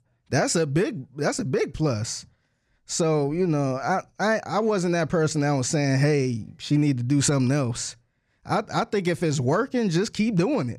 a big. That's a big plus. So you know, I I, I wasn't that person that was saying, hey, she need to do something else. I I think if it's working, just keep doing